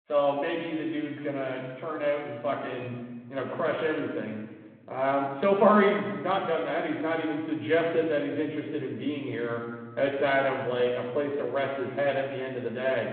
So maybe the dude's going to turn out and fucking, you know, crush everything. Um, so far, he's not done that. He's not even suggested that he's interested in being here outside of like a place to rest his head at the end of the day.